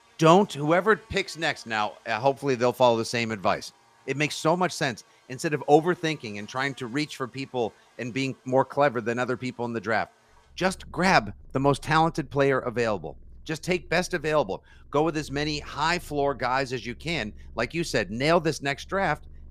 don't, whoever picks next now, hopefully they'll follow the same advice. It makes so much sense. Instead of overthinking and trying to reach for people and being more clever than other people in the draft, just grab the most talented player available just take best available go with as many high floor guys as you can like you said nail this next draft